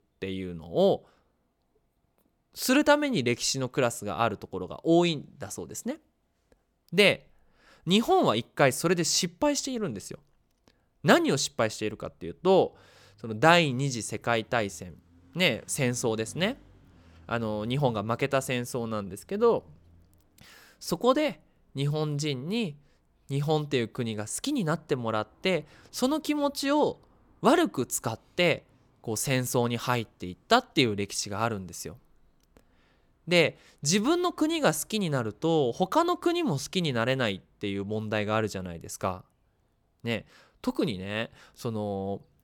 ていうのをするために歴史のクラスがあるところが多いんだそうですね。で日本は1回それでで失敗しているんですよ何を失敗しているかっていうとその第二次世界大戦。ね、戦争ですねあの日本が負けた戦争なんですけどそこで日本人に日本っていう国が好きになってもらってその気持ちを悪く使ってこう戦争に入っていったっていう歴史があるんですよ。で自分の国が好きになると他の国も好きになれないっていう問題があるじゃないですか。ね、特にねその